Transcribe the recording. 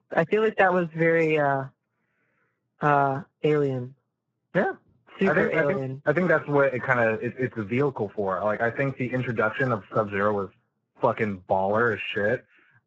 I feel like that was very uh uh alien. Yeah. Super I, think, alien. I think I think that's what it kind of it's, it's a vehicle for like I think the introduction of Sub Zero was fucking baller as shit,